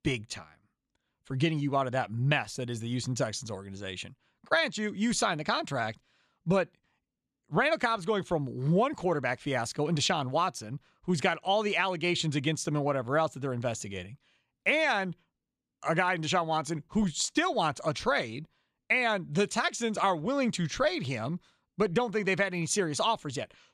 big time for getting you out of that mess that is the Houston Texans organization. Grant you, you signed the contract, but Randall Cobb is going from one quarterback fiasco into Deshaun Watson, who's got all the allegations against him and whatever else that they're investigating, and a guy in Deshaun Watson who still wants a trade, and the Texans are willing to trade him. But don't think they've had any serious offers yet.